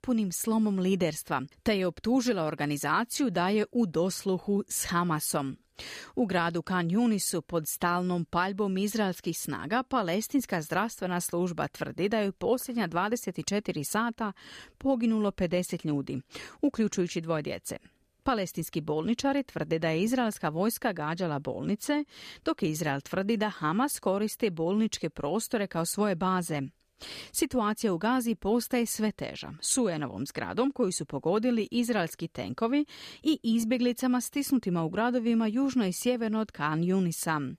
slomom liderstva, te je optužila organizaciju da je u dosluhu s Hamasom. U gradu Kanjunisu, pod stalnom paljbom izraelskih snaga, palestinska zdravstvena služba tvrdi da je u posljednja 24 sata poginulo 50 ljudi, uključujući dvoje djece. Palestinski bolničari tvrde da je izraelska vojska gađala bolnice, dok Izrael tvrdi da Hamas koriste bolničke prostore kao svoje baze. Situacija u Gazi postaje sve teža. ujenovom zgradom koji su pogodili izraelski tenkovi i izbjeglicama stisnutima u gradovima južno i sjeverno od Kan Junisa.